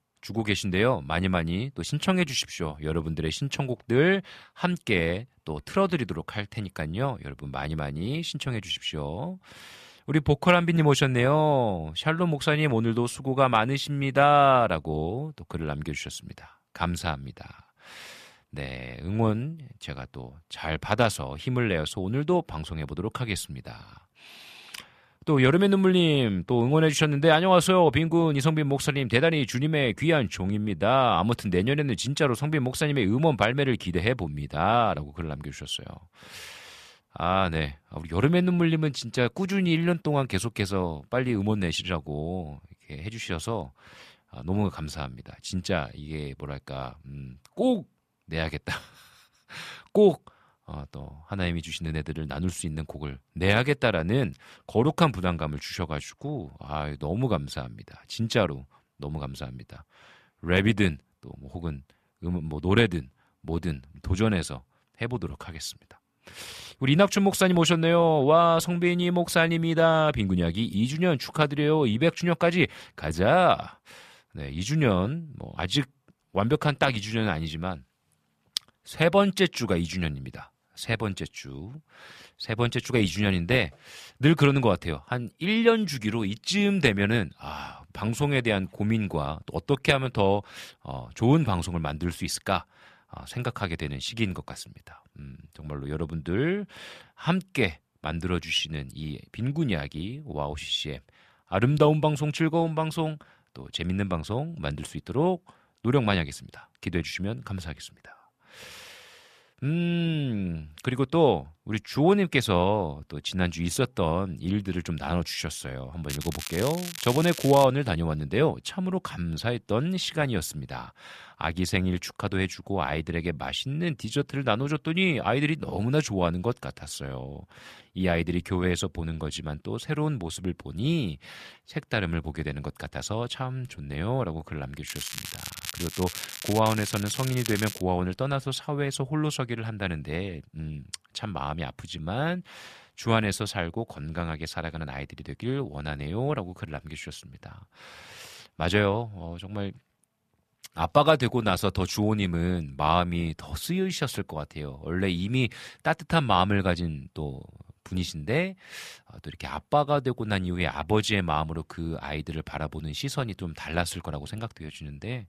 주고 계신데요. 많이 많이 또 신청해 주십시오. 여러분들의 신청곡들 함께 또 틀어 드리도록 할 테니까요. 여러분 많이 많이 신청해 주십시오. 우리 보컬 한빈님 오셨네요. 샬롬 목사님 오늘도 수고가 많으십니다. 라고 또 글을 남겨주셨습니다. 감사합니다. 네. 응원 제가 또잘 받아서 힘을 내어서 오늘도 방송해 보도록 하겠습니다. 또 여름의 눈물님 또 응원해 주셨는데, 안녕하세요. 빈군 이성빈 목사님. 대단히 주님의 귀한 종입니다. 아무튼 내년에는 진짜로 성빈 목사님의 음원 발매를 기대해 봅니다. 라고 글을 남겨주셨어요. 아네 우리 여름의 눈물님은 진짜 꾸준히 (1년) 동안 계속해서 빨리 음원 내시라고 이렇게 해 주셔서 너무 감사합니다 진짜 이게 뭐랄까 음꼭 내야겠다 꼭아또 어, 하나님이 주시는 애들을 나눌 수 있는 곡을 내야겠다라는 거룩한 부담감을 주셔가지고 아 너무 감사합니다 진짜로 너무 감사합니다 랩이든 또 혹은 음뭐 노래든 뭐든 도전해서 해보도록 하겠습니다. 우리 이낙준 목사님 오셨네요. 와, 성빈이 목사님입니다 빈군야기 2주년 축하드려요. 200주년까지 가자. 네, 2주년. 뭐, 아직 완벽한 딱 2주년은 아니지만, 세 번째 주가 2주년입니다. 세 번째 주. 세 번째 주가 2주년인데, 늘 그러는 것 같아요. 한 1년 주기로 이쯤 되면은, 아, 방송에 대한 고민과, 또 어떻게 하면 더, 어, 좋은 방송을 만들 수 있을까? 생각하게 되는 시기인 것 같습니다. 음, 정말로 여러분들 함께 만들어 주시는 이빈곤 이야기 와우CM 아름다운 방송 즐거운 방송 또 재밌는 방송 만들 수 있도록 노력 많이 하겠습니다. 기대해 주시면 감사하겠습니다. 음, 그리고 또 우리 주호님께서 또 지난주 있었던 일들을 좀 나눠주셨어요. 한번 읽어볼게요. 저번에 고아원을 다녀왔는데요. 참으로 감사했던 시간이었습니다. 아기 생일 축하도 해주고 아이들에게 맛있는 디저트를 나눠줬더니 아이들이 너무나 좋아하는 것 같았어요. 이 아이들이 교회에서 보는 거지만 또 새로운 모습을 보니 색다름을 보게 되는 것 같아서 참 좋네요. 라고 글을 남겨주셨습니다. 그리고 또 고아원에서는 성인이 되면 고아원을 떠나서 사회에서 홀로서기를 한다는데, 음, 참 마음이 아프지만 주안에서 살고 건강하게 살아가는 아이들이 되길 원하네요라고 글을 남겨주셨습니다. 맞아요. 어, 정말 아빠가 되고 나서 더 주호님은 마음이 더 쓰여 있셨을 것 같아요. 원래 이미 따뜻한 마음을 가진 또 분이신데 또 이렇게 아빠가 되고 난 이후에 아버지의 마음으로 그 아이들을 바라보는 시선이 좀 달랐을 거라고 생각되어지는데